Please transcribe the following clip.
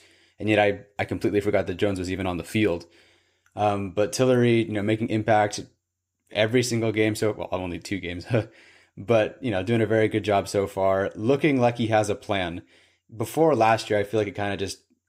and yet I I completely forgot that Jones was even on the field. Um, but Tillery, you know, making impact every single game. So well, only two games, but you know, doing a very good job so far. Looking like he has a plan. Before last year, I feel like it kind of just